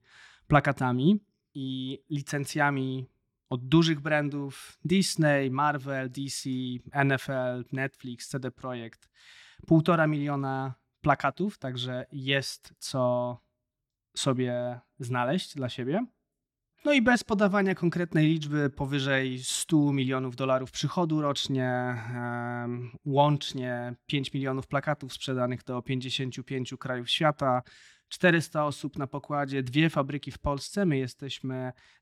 plakatami i licencjami od dużych brandów Disney, Marvel, DC, NFL, Netflix, CD Projekt. Półtora miliona. Plakatów, także jest co sobie znaleźć dla siebie. No i bez podawania konkretnej liczby, powyżej 100 milionów dolarów przychodu rocznie, łącznie 5 milionów plakatów sprzedanych do 55 krajów świata, 400 osób na pokładzie, dwie fabryki w Polsce. My jesteśmy